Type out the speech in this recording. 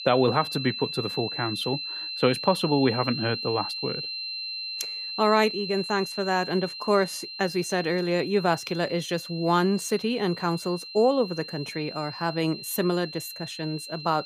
that will have to be put to the full council so it's possible we haven't heard the last word all right, Egan, thanks for that. And of course, as we said earlier, Uvascular is just one city, and councils all over the country are having similar discussions